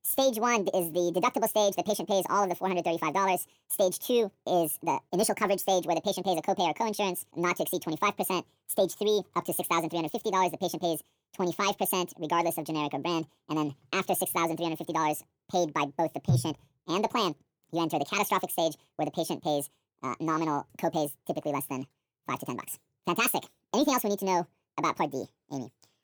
stage one is the deductible stage, the patient pays all of the $435. Stage two is the initial coverage stage where the patient pays a copay or a coinsurance not to exceed 25%. Stage three, up to $6,350, the patient pays 25%, regardless of generic or brand. And then after $6,350, paid by both the patient and the plan you enter the catastrophic stage where the patient pays uh, nominal co-pays typically less than five to ten bucks fantastic anything else we need to know about part d amy